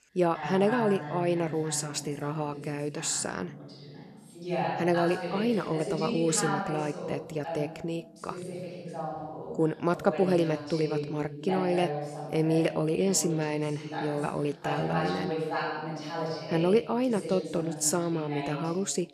Ja hänellä oli aina runsaasti rahaa käytössään. Hänellä oli aina oltava uusimmat laitteet ja tekniikka. Kun matkapuhelimet tulivat markkinoille, Emil oli ensimmäinen, jolla oli tällainen. Hän oli aina tottunut saamaan mitä halusi